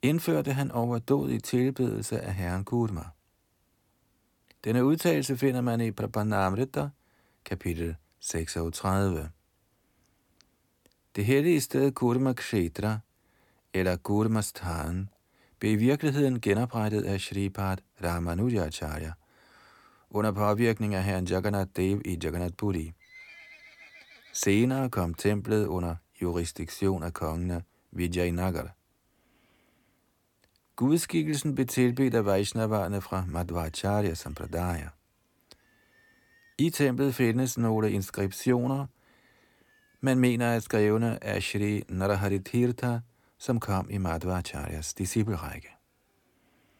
indførte han overdåd i tilbedelse af herren Kurma. Denne udtalelse finder man i Prabhanamrita, kapitel 36. Det i sted, kurma Kshetra, eller Kurma-staden, blev i virkeligheden genoprettet af Sripat Ramanujacharya under påvirkning af herren Jagannath Dev i Jagannath Puri. Senere kom templet under jurisdiktion af kongene Vijayanagar. Gudskikkelsen blev tilbedt af Vaishnavarene fra Madhvacharya Sampradaya. I templet findes nogle inskriptioner, man mener, at skrevne af Shri Narahari Tirtha som kom i Madhvacharyas disciplerække.